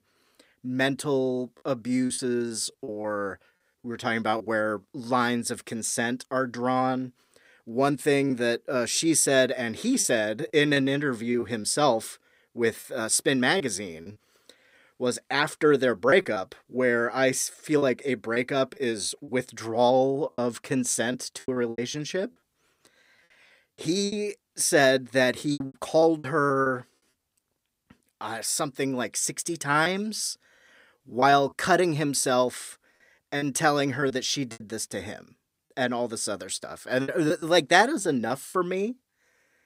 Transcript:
Mental abuses, or we're talking about where lines of consent are drawn. One thing that uh, she said, and he said in an interview himself with uh, Spin Magazine, was after their breakup, where I feel like a breakup is withdrawal of consent to a relationship. He said that he called her uh, something like 60 times. While cutting himself and telling her that she did this to him and all this other stuff. And then, like that is enough for me.